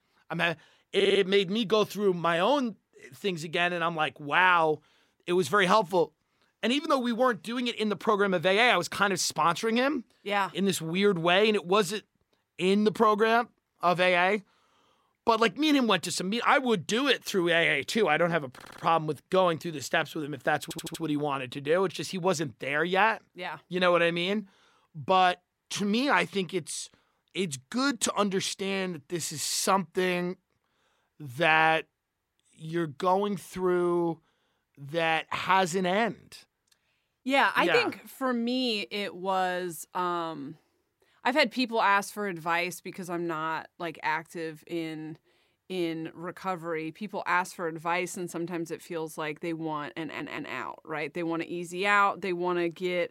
I'm. Ha-. It made me go through my own things again, and I'm like, wow, it was very helpful." And even though we weren't doing it in the program of AA, I was kind of sponsoring him yeah. in this weird way and it wasn't in the program of AA. But like me and him went to some meetings. I would do it through AA too. I don't have a problem with going through the steps with him if that's what he wanted to do. It's just he wasn't there yet. Yeah. You know what I mean? But to me I think it's it's good to understand that this is something that you're going through that has an end yeah i yeah. think for me it was um, i've had people ask for advice because i'm not like active in in recovery people ask for advice and sometimes it feels like they want an out right they want to easy out they want to get